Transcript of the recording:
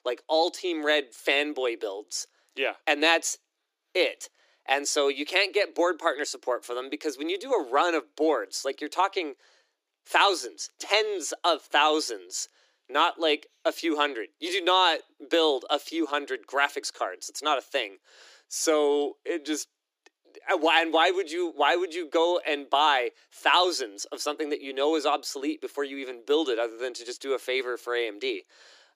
like all team red fanboy builds. Yeah. And that's it. And so you can't get board partner support for them because when you do a run of boards, like you're talking thousands tens of thousands not like a few hundred you do not build a few hundred graphics cards it's not a thing so it just and why would you why would you go and buy thousands of something that you know is obsolete before you even build it other than to just do a favor for amd